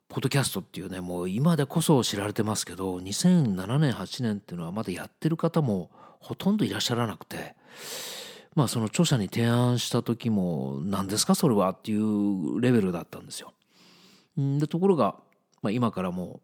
ポッドキャストっていうねもう今でこそ知られてますけど2007年8年っていうのはまだやってる方もほとんどいらっしゃらなくて。まあ、その著者に提案した時も何ですかそれはっていうレベルだったんですよ。でところが今からも